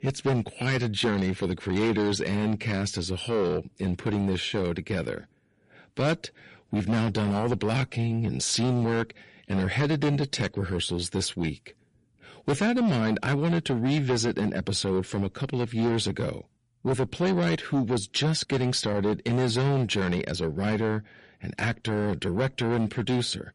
it's been quite a journey for the creators and cast as a whole in putting this show together. But We've now done all the blocking and scene work and are headed into tech rehearsals this week. With that in mind, I wanted to revisit an episode from a couple of years ago with a playwright who was just getting started in his own journey as a writer, an actor, a director, and producer.